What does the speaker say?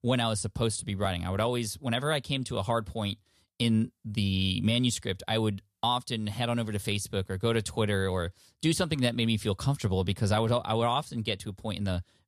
when I was supposed to be writing. I would always, whenever I came to a hard point in the manuscript, I would. Often head on over to Facebook or go to Twitter or do something that made me feel comfortable because I would I would often get to a point in the